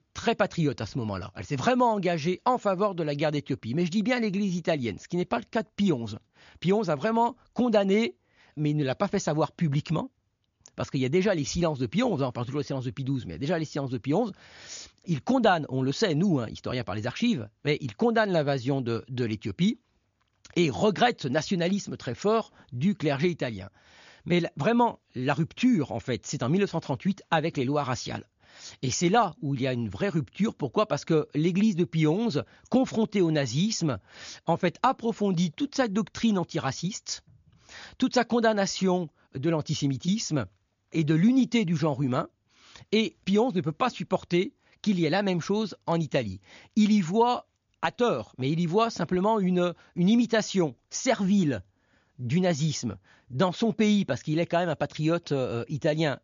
très patriote à ce moment-là. Elle s'est vraiment engagée en faveur de la guerre d'Éthiopie. Mais je dis bien l'Église italienne, ce qui n'est pas le cas de Pi XI. Pi XI a vraiment condamné. Mais il ne l'a pas fait savoir publiquement, parce qu'il y a déjà les silences de Pi 11, on parle toujours des silences de Pi 12, mais il y a déjà les silences de Pi 11. Il condamne, on le sait, nous, hein, historiens par les archives, mais il condamne l'invasion de, de l'Éthiopie et regrette ce nationalisme très fort du clergé italien. Mais la, vraiment, la rupture, en fait, c'est en 1938 avec les lois raciales. Et c'est là où il y a une vraie rupture. Pourquoi Parce que l'église de Pi 11, confrontée au nazisme, en fait, approfondit toute sa doctrine antiraciste. Toute sa condamnation de l'antisémitisme et de l'unité du genre humain et Pions ne peut pas supporter qu'il y ait la même chose en Italie. Il y voit à tort, mais il y voit simplement une, une imitation servile du nazisme dans son pays parce qu'il est quand même un patriote italien